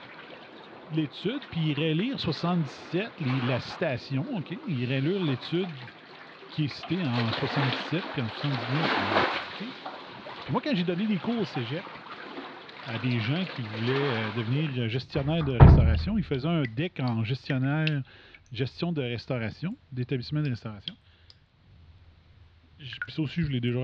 l'étude, puis il irait lire 77 les, la citation, okay? il irait lire l'étude qui est citée en 77 puis en 79 dans la fin. Okay? Puis moi, quand j'ai donné des cours au cégep à des gens qui voulaient devenir gestionnaire de restauration, ils faisaient un DEC en gestionnaire gestion de restauration, d'établissement de restauration, puis ça aussi, je l'ai déjà